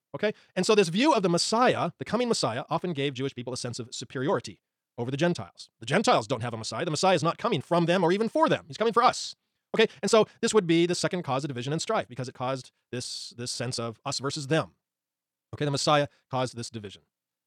okay and so this view of the messiah the coming messiah often gave jewish people a sense of superiority over the gentiles the Gentiles don't have a Messiah. The Messiah is not coming from them or even for them. He's coming for us. Okay? And so this would be the second cause of division and strife because it caused this, this sense of us versus them. Okay? The Messiah caused this division.